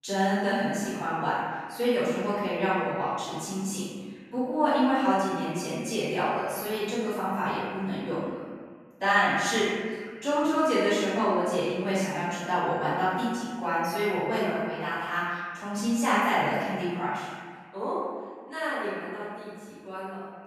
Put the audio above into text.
真的很喜欢玩，所以有时候可以让我保持清醒。不过因为好几年前戒掉了，所以这个方法也不能用了。但是中秋节的时候，我姐因为想要知道我玩到第几关，所以我为了回答她，重新下载了 Candy Crush。哦，那你玩到第几关